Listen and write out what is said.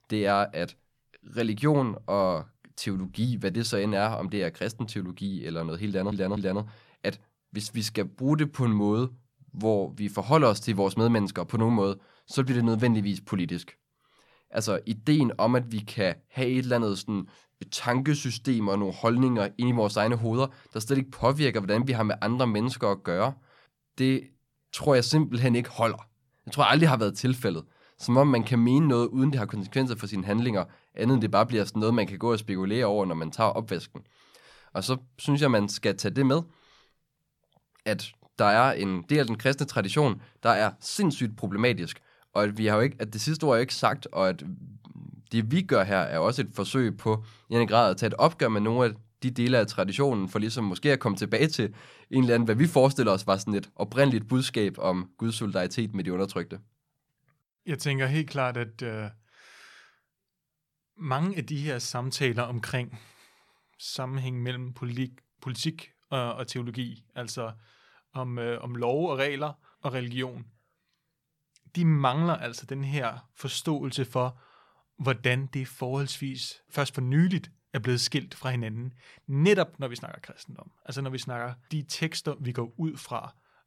det er, at religion og teologi, hvad det så end er, om det er kristenteologi eller noget helt andet, at hvis vi skal bruge det på en måde, hvor vi forholder os til vores medmennesker på nogen måde, så bliver det nødvendigvis politisk. Altså ideen om, at vi kan have et eller andet sådan, et tankesystem og nogle holdninger inde i vores egne hoder, der stadig ikke påvirker, hvordan vi har med andre mennesker at gøre, det tror jeg simpelthen ikke holder. Jeg tror jeg aldrig har været tilfældet. Som om man kan mene noget, uden det har konsekvenser for sine handlinger, andet end det bare bliver sådan noget, man kan gå og spekulere over, når man tager opvasken. Og så synes jeg, man skal tage det med, at der er en del af den kristne tradition, der er sindssygt problematisk. Og at vi har jo ikke, at det sidste ord er jo ikke sagt, og at det vi gør her er jo også et forsøg på i en eller anden grad at tage et opgør med nogle af de dele af traditionen, for ligesom måske at komme tilbage til en eller anden, hvad vi forestiller os var sådan et oprindeligt budskab om Guds solidaritet med de undertrykte. Jeg tænker helt klart, at øh, mange af de her samtaler omkring sammenhæng mellem politik, politik og, og, teologi, altså om, øh, om lov og regler og religion, de mangler altså den her forståelse for, hvordan det forholdsvis først for nyligt er blevet skilt fra hinanden, netop når vi snakker kristendom. Altså når vi snakker de tekster, vi går ud fra,